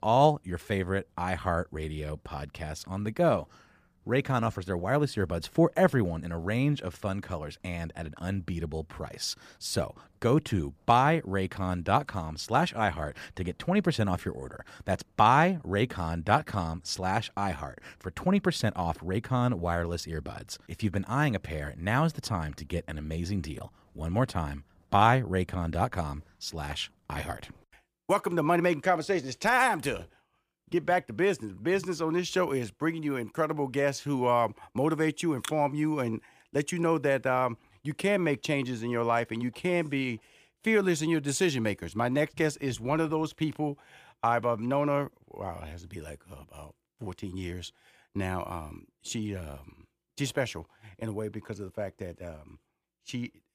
all your favorite iHeartRadio podcasts on the go raycon offers their wireless earbuds for everyone in a range of fun colors and at an unbeatable price so go to buyraycon.com slash iheart to get 20% off your order that's buyraycon.com slash iheart for 20% off raycon wireless earbuds if you've been eyeing a pair now is the time to get an amazing deal one more time buyraycon.com slash iheart welcome to money making conversation it's time to Get back to business. Business on this show is bringing you incredible guests who um, motivate you, inform you, and let you know that um, you can make changes in your life and you can be fearless in your decision makers. My next guest is one of those people I've uh, known her. Wow, well, it has to be like uh, about fourteen years now. Um, she um, she's special in a way because of the fact that um, she